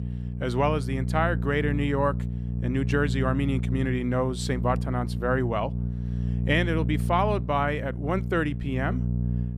as well as the entire Greater New York and New Jersey Armenian community knows Saint Vartanants very well. And it'll be followed by at 1:30 p.m.